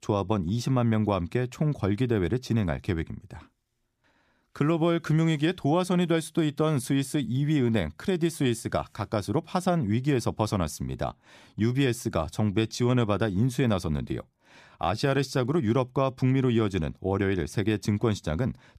조합원 20만 명과 함께 총궐기대회를 진행할 계획입니다. 글로벌 금융위기에 도화선이 될 수도 있던 스위스 2위 은행 크레딧 스위스가 가까스로 파산 위기에서 벗어났습니다. UBS가 정부의 지원을 받아 인수에 나섰는데요. 아시아를 시작으로 유럽과 북미로 이어지는 월요일 세계 증권시장은